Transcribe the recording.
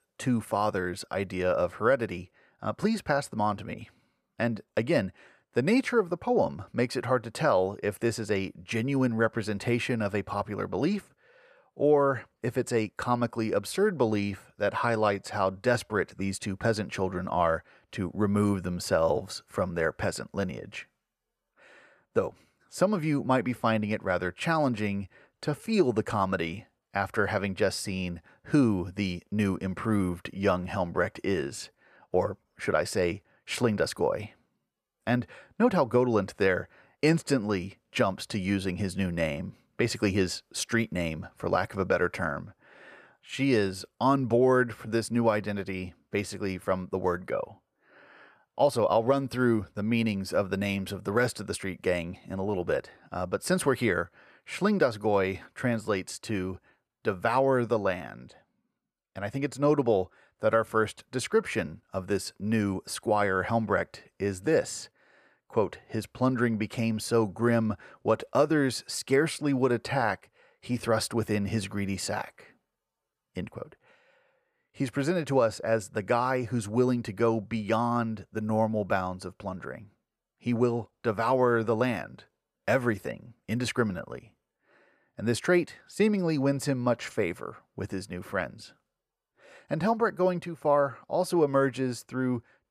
two fathers idea of heredity, uh, please pass them on to me. And again, the nature of the poem makes it hard to tell if this is a genuine representation of a popular belief. Or if it's a comically absurd belief that highlights how desperate these two peasant children are to remove themselves from their peasant lineage. Though, some of you might be finding it rather challenging to feel the comedy after having just seen who the new improved young Helmbrecht is, or should I say, Shlindaskoy. And note how Godalind there instantly jumps to using his new name basically his street name for lack of a better term she is on board for this new identity basically from the word go also i'll run through the meanings of the names of the rest of the street gang in a little bit uh, but since we're here Schlingdasgoi translates to devour the land and i think it's notable that our first description of this new squire helmbrecht is this Quote, his plundering became so grim; what others scarcely would attack, he thrust within his greedy sack. End quote. He's presented to us as the guy who's willing to go beyond the normal bounds of plundering. He will devour the land, everything indiscriminately, and this trait seemingly wins him much favor with his new friends. And Helmbrecht going too far also emerges through